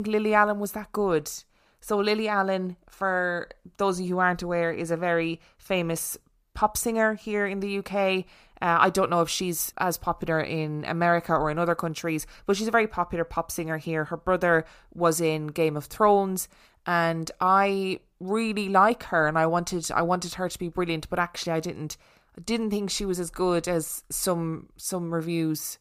Lily Allen was that good so lily allen for those of you who aren't aware is a very famous pop singer here in the uk uh, i don't know if she's as popular in america or in other countries but she's a very popular pop singer here her brother was in game of thrones and i really like her and i wanted i wanted her to be brilliant but actually i didn't i didn't think she was as good as some some reviews